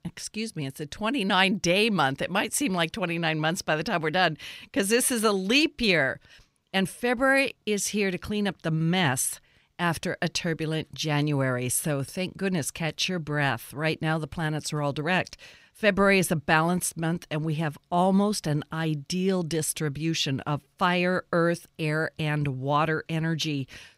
excuse me, it's a 29 day month. It might seem like 29 months by the time we're done, because this is a leap year, and February is here to clean up the mess after a turbulent January. So thank goodness, catch your breath right now. The planets are all direct. February is a balanced month, and we have almost an ideal distribution of fire, earth, air, and water energy.